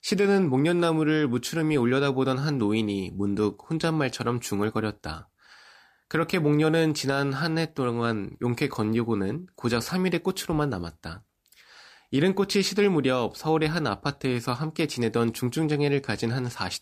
시드는 목련나무를 무추름이 올려다보던 한 노인이 문득 혼잣말처럼 중얼거렸다. 그렇게 목련은 지난 한해 동안 용케 건류고는 고작 3일의 꽃으로만 남았다. 이른 꽃이 시들 무렵 서울의 한 아파트에서 함께 지내던 중증장애를 가진 한